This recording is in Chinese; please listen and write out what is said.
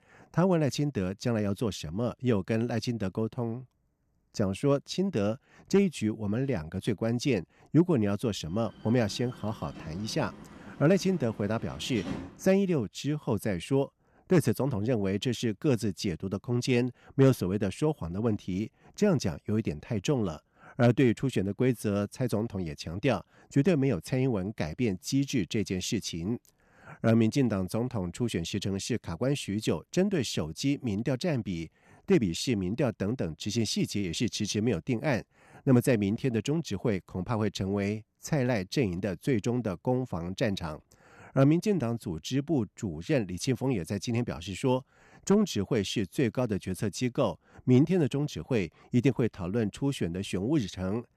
，他问赖清德将来要做什么，又跟赖清德沟通。讲说清，亲德这一局我们两个最关键。如果你要做什么，我们要先好好谈一下。而赖清德回答表示，三一六之后再说。对此，总统认为这是各自解读的空间，没有所谓的说谎的问题。这样讲有一点太重了。而对于初选的规则，蔡总统也强调，绝对没有蔡英文改变机制这件事情。而民进党总统初选时程是卡关许久，针对手机民调占比。对比式民调等等，执行细节也是迟迟没有定案。那么，在明天的中指会，恐怕会成为蔡赖阵营的最终的攻防战场。而民进党组织部主任李庆峰也在今天表示说：“中指会是最高的决策机构，明天的中指会一定会讨论初选的选务日程